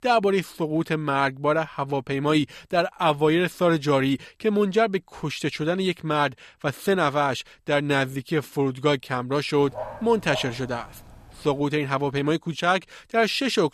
درباره سقوط مرگبار هواپیمایی در اوایل سال جاری که منجر به کشته شدن یک مرد و سه نفرش در نزدیکی فرودگاه کمرا شد منتشر شده است سقوط این هواپیمای کوچک در 6